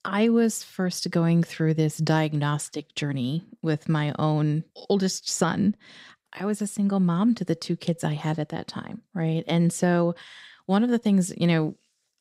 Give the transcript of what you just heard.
I was first going through this diagnostic journey with my own oldest son. I was a single mom to the two kids I had at that time, right? And so one of the things, you know,